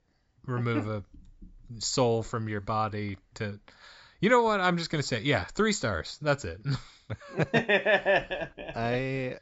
remove a soul from your body to you know what i'm just going to say yeah three stars that's it i